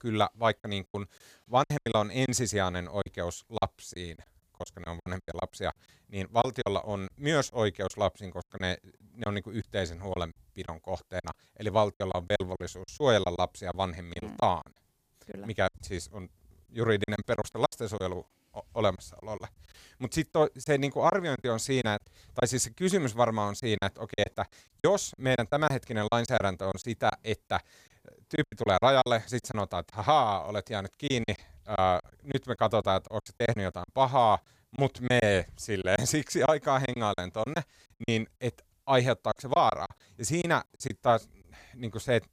vaikka niin kuin vanhemmilla on ensisijainen oikeus lapsiin koska ne on vanhempia lapsia, niin valtiolla on myös oikeus lapsiin, koska ne, ne on niin kuin yhteisen huolenpidon kohteena. Eli valtiolla on velvollisuus suojella lapsia vanhemmiltaan, mm. mikä Kyllä. siis on juridinen peruste lastensuojelu o- olemassaololle. Mutta sitten se niin kuin arviointi on siinä, että, tai siis se kysymys varmaan on siinä, että okei, että jos meidän tämänhetkinen lainsäädäntö on sitä, että tyyppi tulee rajalle, sitten sanotaan, että hahaa, olet jäänyt kiinni, Uh, nyt me katsotaan, että onko se tehnyt jotain pahaa, mutta me siksi aikaa hengailen tonne, niin et aiheuttaako se vaaraa. Ja siinä sitten taas niin se,